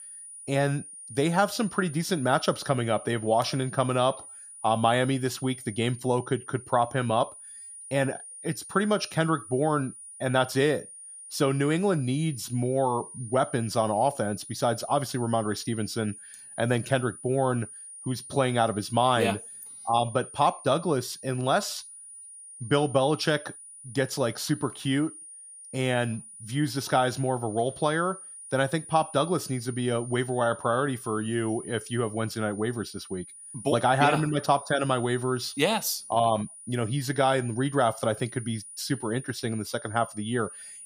And they have some pretty decent matchups coming up. They have Washington coming up, uh, Miami this week. The game flow could could prop him up. And it's pretty much Kendrick Bourne, and that's it. So, New England needs more weapons on offense besides obviously Ramondre Stevenson and then Kendrick Bourne, who's playing out of his mind. Um, But Pop Douglas, unless Bill Belichick gets like super cute and views this guy as more of a role player. Then I think Pop Douglas needs to be a waiver wire priority for you if you have Wednesday night waivers this week. Boy, like I had yeah. him in my top ten of my waivers. Yes. Um. You know he's a guy in the redraft that I think could be super interesting in the second half of the year.